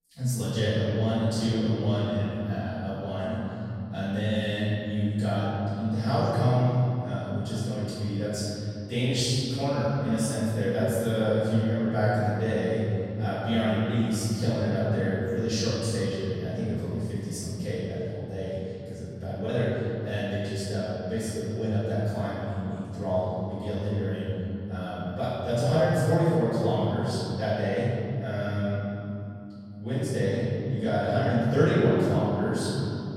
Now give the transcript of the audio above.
It's legit a one, a two, a one, and uh, a one. And then you've got into How to Comb, which is going to be that's Danish Corner in a sense, there. That's the, if you remember back in the day, uh, Bjarni Reese killing it up there, really short in stage. I mean, I think it was only 50 some K that whole day because it was bad weather. And they just uh, basically went up that climb and he, he throttled McGill Um, But that's 144 kilometers that day. Um, Wednesday, you got 131 kilometers. I